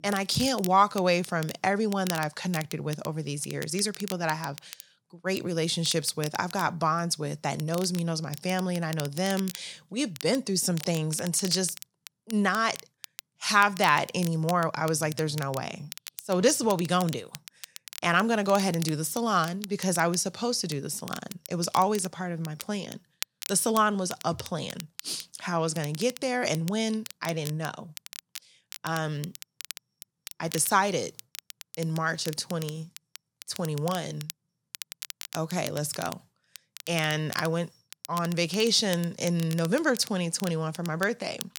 and i can't walk away from everyone that i've connected with over these years these are people that i have great relationships with i've got bonds with that knows me knows my family and i know them we've been through some things and to just not have that anymore i was like there's no way so this is what we gonna do and i'm gonna go ahead and do the salon because i was supposed to do the salon it was always a part of my plan the salon was a plan how i was going to get there and when i didn't know um i decided in march of 2021 okay let's go and i went on vacation in november 2021 for my birthday